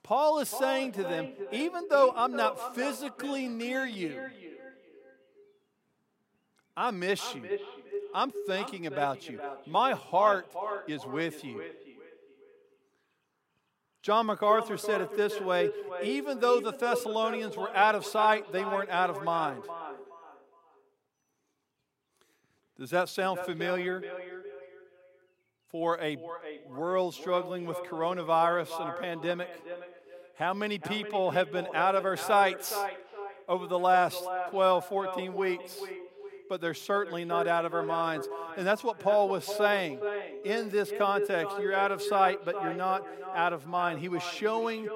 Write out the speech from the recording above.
Paul is saying to them, Even though I'm not physically near you, I miss you. I'm thinking about you. My heart is with you. John MacArthur said it this way even though the Thessalonians were out of sight, they weren't out of mind. Does that sound familiar for a world struggling with coronavirus and a pandemic? How many people have been out of our sights over the last 12, 14 weeks? But they're certainly not out of our minds. And that's what Paul was saying in this context. You're out of sight, but you're not out of mind. He was showing